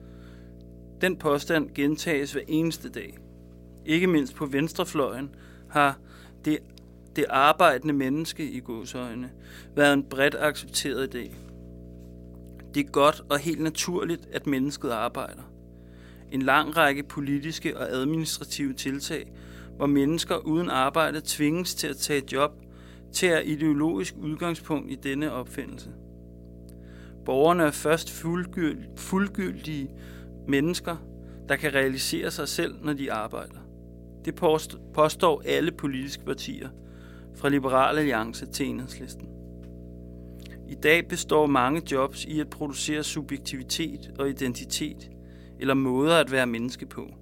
Den påstand gentages hver eneste dag. Ikke mindst på Venstrefløjen har det det arbejdende menneske i gåshøjne, været en bredt accepteret idé. Det er godt og helt naturligt, at mennesket arbejder. En lang række politiske og administrative tiltag, hvor mennesker uden arbejde tvinges til at tage et job, tager ideologisk udgangspunkt i denne opfindelse. Borgerne er først fuldgyldige mennesker, der kan realisere sig selv, når de arbejder. Det påstår alle politiske partier fra Liberale Alliance til I dag består mange jobs i at producere subjektivitet og identitet eller måder at være menneske på.